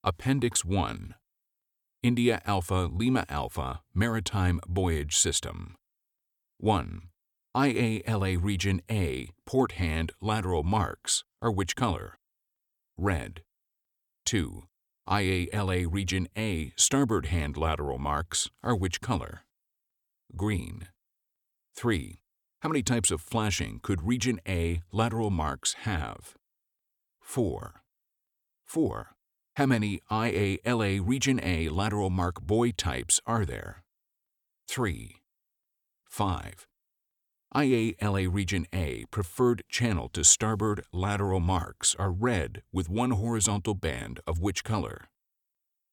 Appendix One, India Alpha Lima Alpha Maritime Voyage System. One, IALA Region A Port Hand Lateral Marks are which color? Red. Two. IALA region A starboard hand lateral marks are which color? Green. Three. How many types of flashing could region A lateral marks have? Four. Four. How many IALA region A lateral mark boy types are there? Three. Five. IALA Region A preferred channel to starboard lateral marks are red with one horizontal band of which color?